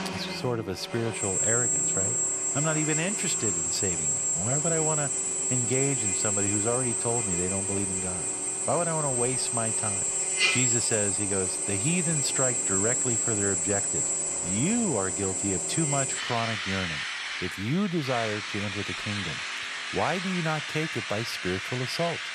It's sort of a spiritual arrogance, right? I'm not even interested in saving them. Why would I want to engage in somebody who's already told me they don't believe in God? Why would I want to waste my time? Jesus says, he goes, the heathen strike directly for their objectives. You are guilty of too much chronic yearning. If you desire to enter the kingdom, why do you not take it by spiritual assault?